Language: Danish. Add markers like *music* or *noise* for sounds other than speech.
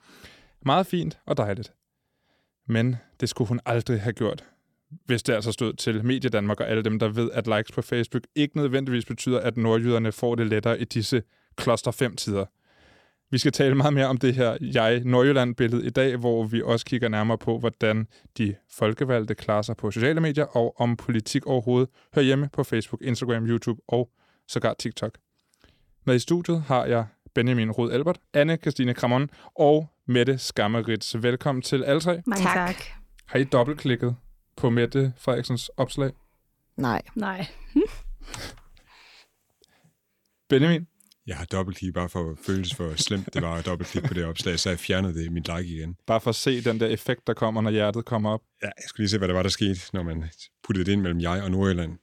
Meget fint og dejligt. Men det skulle hun aldrig have gjort, hvis det altså stod til Mediedanmark og alle dem, der ved, at likes på Facebook ikke nødvendigvis betyder, at nordjyderne får det lettere i disse kloster fem tider. Vi skal tale meget mere om det her jeg billede i dag, hvor vi også kigger nærmere på, hvordan de folkevalgte klarer sig på sociale medier, og om politik overhovedet hører hjemme på Facebook, Instagram, YouTube og sågar TikTok. Med i studiet har jeg Benjamin Rod Albert, Anne-Kristine Kramon og Mette Skammerits. Velkommen til alle tre. Mange tak. Har I dobbeltklikket på Mette Frederiksens opslag? Nej. Nej. *laughs* Benjamin? Jeg har dobbeltklik, bare for at føle for *laughs* slemt, det var at klik på det opslag, så jeg fjernede det i mit like igen. Bare for at se den der effekt, der kommer, når hjertet kommer op. Ja, jeg skulle lige se, hvad der var, der sket, når man puttede det ind mellem jeg og Nordjylland.